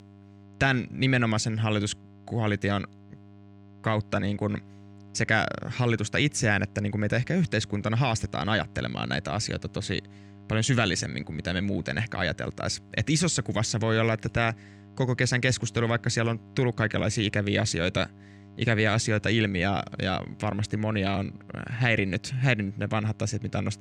tämän nimenomaisen hallitus, hallition kautta niin kuin sekä hallitusta itseään että niin kuin meitä ehkä yhteiskuntana haastetaan ajattelemaan näitä asioita tosi paljon syvällisemmin kuin mitä me muuten ehkä ajateltaisiin. isossa kuvassa voi olla, että tämä koko kesän keskustelu, vaikka siellä on tullut kaikenlaisia ikäviä asioita, ikäviä asioita ilmi ja, ja, varmasti monia on häirinnyt, häirinnyt ne vanhat asiat, mitä on